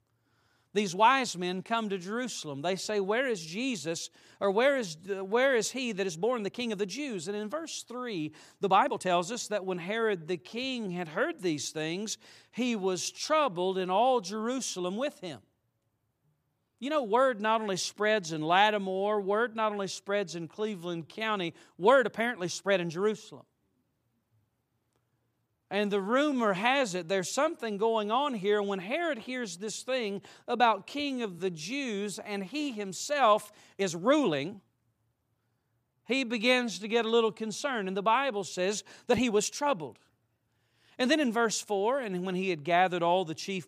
These wise men come to Jerusalem. They say, Where is Jesus, or where is is he that is born the king of the Jews? And in verse 3, the Bible tells us that when Herod the king had heard these things, he was troubled in all Jerusalem with him. You know, word not only spreads in Lattimore, word not only spreads in Cleveland County, word apparently spread in Jerusalem. And the rumor has it there's something going on here. When Herod hears this thing about King of the Jews and he himself is ruling, he begins to get a little concerned. And the Bible says that he was troubled and then in verse 4 and when he had gathered all the chief